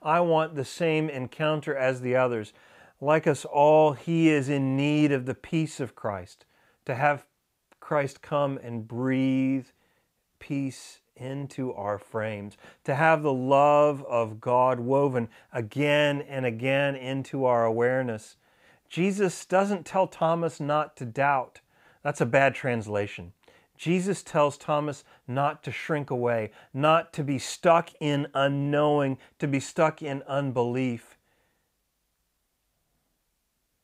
I want the same encounter as the others. Like us all, he is in need of the peace of Christ, to have Christ come and breathe peace into our frames, to have the love of God woven again and again into our awareness. Jesus doesn't tell Thomas not to doubt. That's a bad translation. Jesus tells Thomas not to shrink away, not to be stuck in unknowing, to be stuck in unbelief.